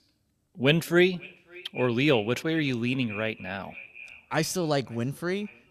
Winfrey or Leal? Which way are you leaning right now? I still like Winfrey.